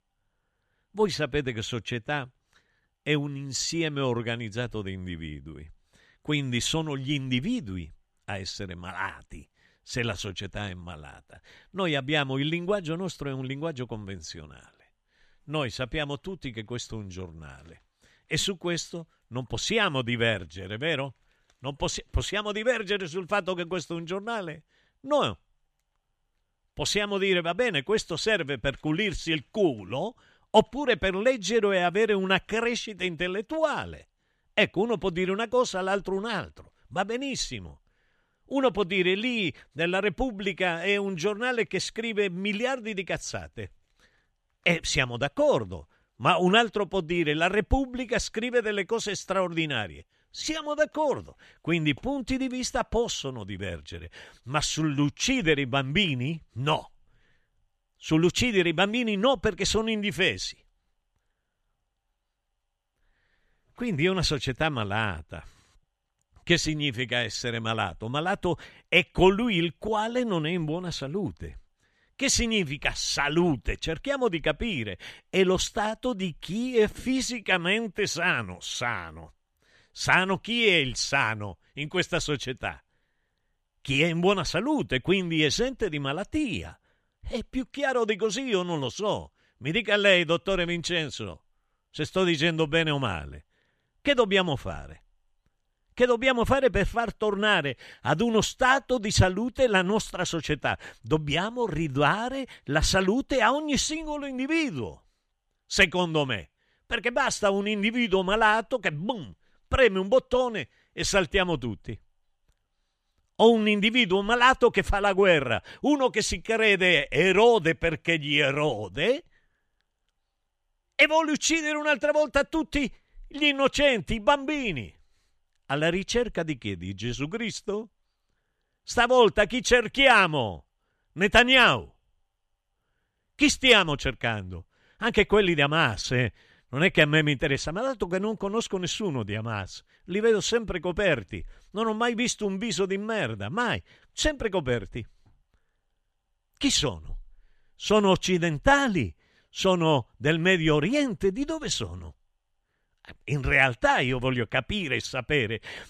voi sapete che società è un insieme organizzato di individui quindi sono gli individui a essere malati se la società è malata noi abbiamo il linguaggio nostro è un linguaggio convenzionale noi sappiamo tutti che questo è un giornale e su questo non possiamo divergere, vero? Non possi- possiamo divergere sul fatto che questo è un giornale? No. Possiamo dire, va bene, questo serve per culirsi il culo oppure per leggere e avere una crescita intellettuale. Ecco, uno può dire una cosa, l'altro un altro. Va benissimo. Uno può dire, lì nella Repubblica è un giornale che scrive miliardi di cazzate. E siamo d'accordo. Ma un altro può dire, la Repubblica scrive delle cose straordinarie. Siamo d'accordo, quindi i punti di vista possono divergere, ma sull'uccidere i bambini no. Sull'uccidere i bambini no perché sono indifesi. Quindi è una società malata. Che significa essere malato? Malato è colui il quale non è in buona salute. Che significa salute? Cerchiamo di capire. È lo stato di chi è fisicamente sano. Sano. Sano chi è il sano in questa società? Chi è in buona salute, quindi esente di malattia? È più chiaro di così? Io non lo so. Mi dica a lei, dottore Vincenzo, se sto dicendo bene o male. Che dobbiamo fare? Che dobbiamo fare per far tornare ad uno stato di salute la nostra società? Dobbiamo ridurre la salute a ogni singolo individuo, secondo me, perché basta un individuo malato che bum, preme un bottone e saltiamo tutti. O un individuo malato che fa la guerra, uno che si crede erode perché gli erode e vuole uccidere un'altra volta tutti gli innocenti, i bambini alla ricerca di chi di Gesù Cristo stavolta chi cerchiamo Netanyahu chi stiamo cercando anche quelli di Hamas eh? non è che a me mi interessa ma dato che non conosco nessuno di Hamas li vedo sempre coperti non ho mai visto un viso di merda mai sempre coperti chi sono sono occidentali sono del medio oriente di dove sono in realtà io voglio capire e sapere,